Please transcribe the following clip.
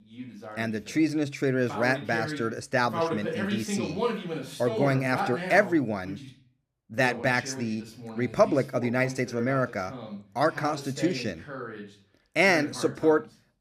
And the treasonous, traitorous, rat bastard establishment in D.C. are going after everyone that backs the Republic of the United States of America, our Constitution, and support